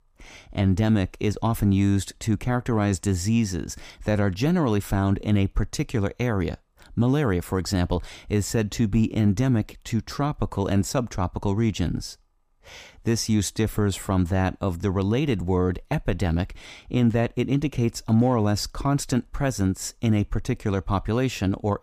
Endemic is often used to characterize diseases that are generally found in a particular area. Malaria, for example, is said to be endemic to tropical and subtropical regions. This use differs from that of the related word epidemic in that it indicates a more or less constant presence in a particular population or